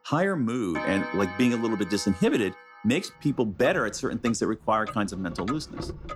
higher mood and like being a little bit disinhibited makes people better at certain things that require kinds of mental looseness.